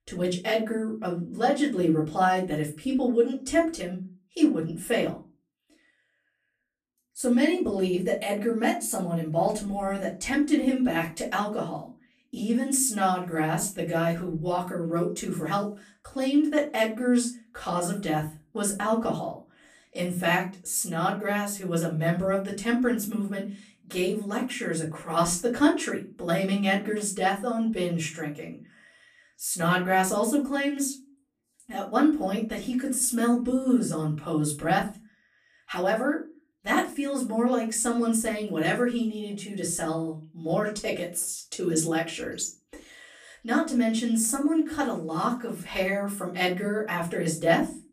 to which Edgar allegedly replied that if people wouldn't tempt him, he wouldn't fail. So many believe that Edgar met someone in Baltimore that tempted him back to alcohol. Even Snodgrass, the guy who Walker wrote to for help, claimed that Edgar's cause of death was alcohol. In fact, Snodgrass, who was a member of the temperance movement, gave lectures across the country blaming Edgar's death on binge drinking. Snodgrass also claims, at one point, that he could smell booze on Poe's breath. However, that feels more like someone saying whatever he needed to to sell more tickets to his lectures. Not to mention, someone cut a lock of hair from Edgar after his death